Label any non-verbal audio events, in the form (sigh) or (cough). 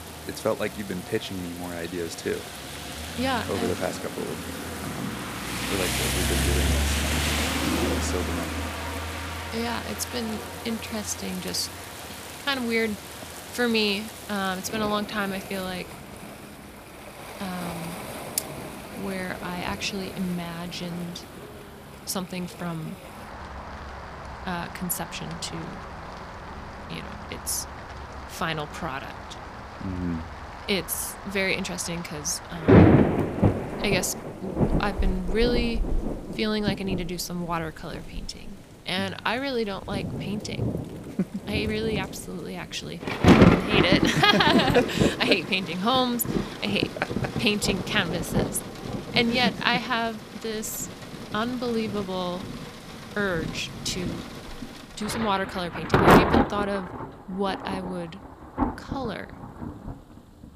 it's felt like you've been pitching me more ideas too yeah over I, the past couple of um or like as we've been doing this uh this sober month yeah it's been interesting just kind of weird for me um it's been a long time i feel like um where i actually imagined something from uh, conception to you know its final product mm-hmm. it's very interesting because um, i guess i've been really feeling like i need to do some watercolor painting and mm-hmm. i really don't like painting (laughs) i really absolutely actually fucking hate it (laughs) i hate painting homes i hate painting canvases and yet I have this unbelievable urge to do some watercolor painting. I've even thought of what I would color